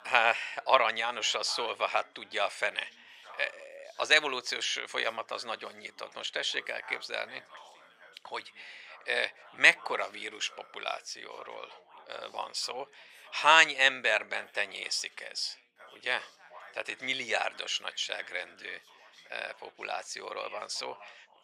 Arany Jánosra szólva, hát tudja a fene. Az evolúciós folyamat az nagyon nyitott. Most tessék elképzelni, hogy mekkora víruspopulációról van szó, hány emberben tenyészik ez, ugye? Tehát itt milliárdos nagyságrendű populációról van szó,